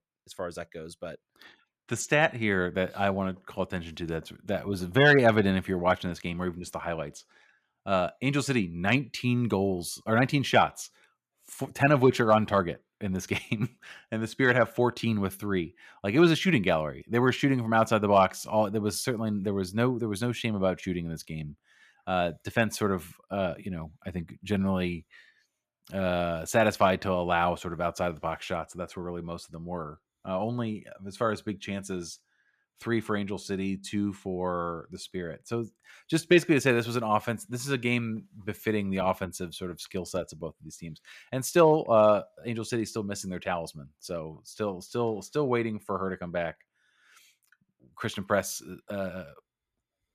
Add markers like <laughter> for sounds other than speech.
as far as that goes, but. The stat here that I want to call attention to that's, that was very evident if you're watching this game or even just the highlights uh, Angel City, 19 goals or 19 shots, four, 10 of which are on target in this game. <laughs> and the Spirit have 14 with three. Like it was a shooting gallery. They were shooting from outside the box. All, there, was certainly, there, was no, there was no shame about shooting in this game. Uh, defense, sort of, uh, you know, I think generally uh, satisfied to allow sort of outside of the box shots. That's where really most of them were. Uh, only as far as big chances, three for Angel City, two for the Spirit. So, just basically to say, this was an offense. This is a game befitting the offensive sort of skill sets of both of these teams. And still, uh, Angel City still missing their talisman. So, still, still, still waiting for her to come back. Christian Press. Uh,